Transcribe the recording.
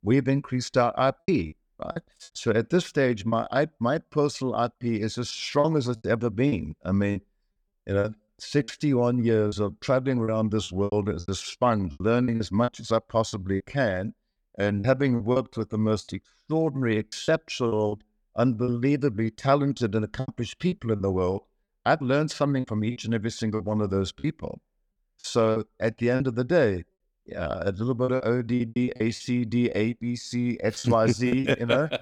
we've increased our IP, right? So at this stage, my my personal IP is as strong as it's ever been. I mean, you know, sixty-one years of traveling around this world as a sponge, learning as much as I possibly can, and having worked with the most extraordinary, exceptional, unbelievably talented and accomplished people in the world, I've learned something from each and every single one of those people so at the end of the day uh, a little bit of odd you know